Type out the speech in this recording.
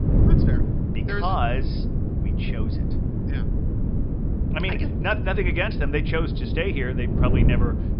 That's fair. Because There's- we chose it. Yeah i mean I get- not, nothing against them they chose to stay here they probably never